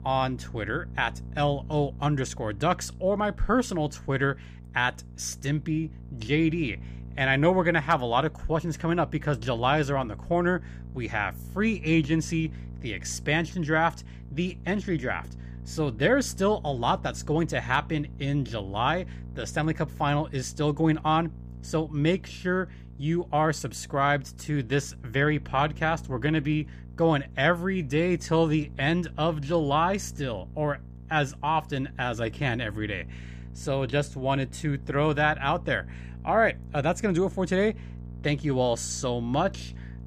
on twitter at l-o underscore ducks or my personal twitter at stimpy.jd and i know we're going to have a lot of questions coming up because july is around the corner we have free agency the expansion draft the entry draft so there's still a lot that's going to happen in july the stanley cup final is still going on so make sure you are subscribed to this very podcast we're going to be Going every day till the end of July, still, or as often as I can every day. So, just wanted to throw that out there. All right, uh, that's going to do it for today. Thank you all so much.